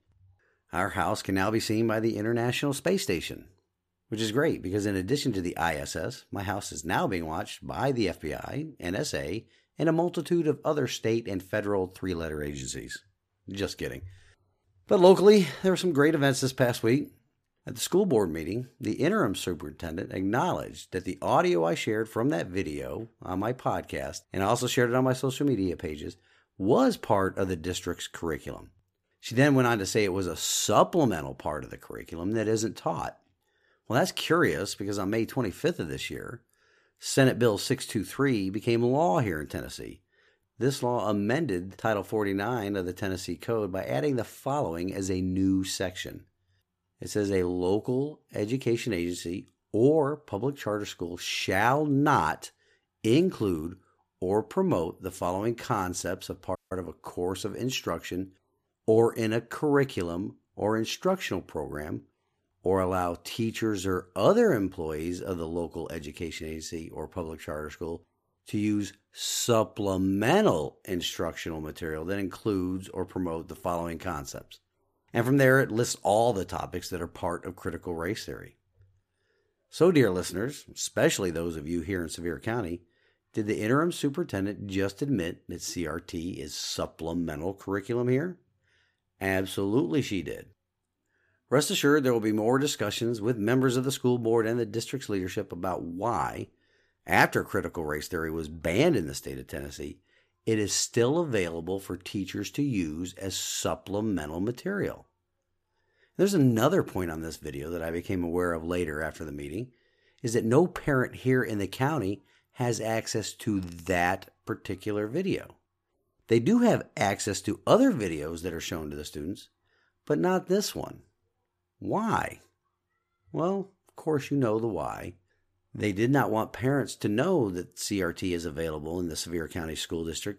Our house can now be seen by the International Space Station, which is great because, in addition to the ISS, my house is now being watched by the FBI, NSA, and a multitude of other state and federal three letter agencies. Just kidding. But locally, there were some great events this past week. At the school board meeting, the interim superintendent acknowledged that the audio I shared from that video on my podcast, and I also shared it on my social media pages, was part of the district's curriculum. She then went on to say it was a supplemental part of the curriculum that isn't taught. Well, that's curious because on May 25th of this year, Senate Bill 623 became law here in Tennessee. This law amended Title 49 of the Tennessee Code by adding the following as a new section it says a local education agency or public charter school shall not include or promote the following concepts of part of a course of instruction or in a curriculum or instructional program or allow teachers or other employees of the local education agency or public charter school to use supplemental instructional material that includes or promote the following concepts and from there, it lists all the topics that are part of critical race theory. So, dear listeners, especially those of you here in Sevier County, did the interim superintendent just admit that CRT is supplemental curriculum here? Absolutely, she did. Rest assured there will be more discussions with members of the school board and the district's leadership about why, after critical race theory was banned in the state of Tennessee, it is still available for teachers to use as supplemental material there's another point on this video that i became aware of later after the meeting is that no parent here in the county has access to that particular video they do have access to other videos that are shown to the students but not this one why well of course you know the why they did not want parents to know that CRT is available in the Sevier County School